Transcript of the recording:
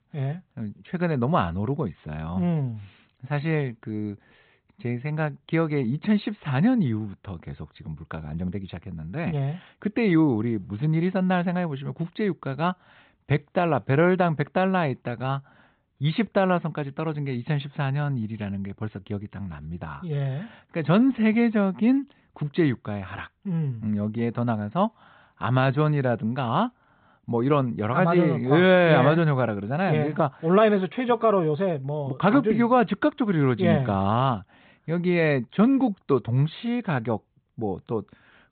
예. 최근에 너무 안 오르고 있어요. 음. 사실, 그, 제 생각, 기억에 2014년 이후부터 계속 지금 물가가 안정되기 시작했는데, 네. 그때 이후 우리 무슨 일이 있었나 생각해 보시면 국제유가가 100달러, 배럴당 100달러에 있다가 20달러 선까지 떨어진 게 2014년 일이라는 게 벌써 기억이 딱 납니다. 네. 그러니까 전 세계적인 국제유가의 하락, 음. 여기에 더 나가서 아마존이라든가, 뭐 이런 여러 가지 아마존, 효과. 예, 예. 아마존 효과라 그러잖아요. 예. 그러니까 온라인에서 최저가로 요새 뭐 가격 아주... 비교가 즉각적으로 이루어지니까 예. 여기에 전국 도 동시 가격 뭐또